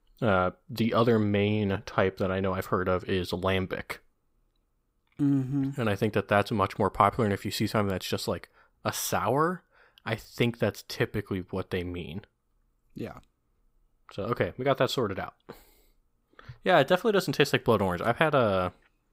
uh the other main type that I know i've heard of is lambic mm-hmm. and I think that that's much more popular and if you see something that's just like a sour i think that's typically what they mean yeah so okay we got that sorted out yeah it definitely doesn't taste like blood orange i've had a